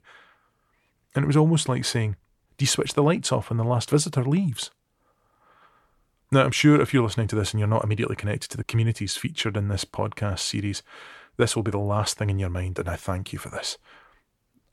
And it was almost like saying, Do you switch the lights off when the last visitor leaves? Now, I'm sure if you're listening to this and you're not immediately connected to the communities featured in this podcast series, this will be the last thing in your mind, and I thank you for this.